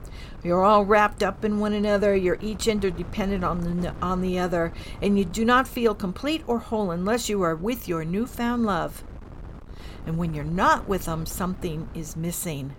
You're all wrapped up in one another. You're each interdependent on the, on the other. And you do not feel complete or whole unless you are with your newfound love. And when you're not with them, something is missing.